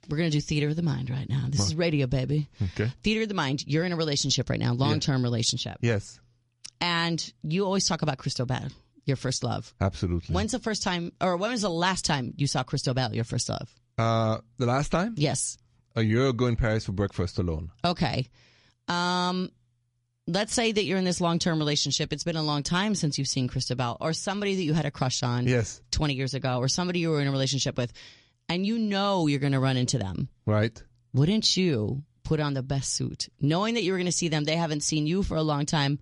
we're going to do theater of the mind right now. This what? is radio, baby. Okay. Theater of the mind. You're in a relationship right now, long term yes. relationship. Yes. And you always talk about crystal bed. Your first love, absolutely. When's the first time, or when was the last time you saw Christabel, your first love? Uh, the last time. Yes. A year ago in Paris for breakfast alone. Okay. Um, let's say that you're in this long-term relationship. It's been a long time since you've seen Christabel, or somebody that you had a crush on. Yes. Twenty years ago, or somebody you were in a relationship with, and you know you're going to run into them. Right. Wouldn't you put on the best suit, knowing that you were going to see them? They haven't seen you for a long time.